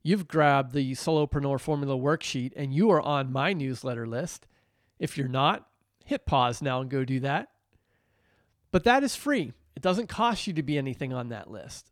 you've grabbed the Solopreneur Formula Worksheet and you are on my newsletter list. If you're not, hit pause now and go do that. But that is free, it doesn't cost you to be anything on that list.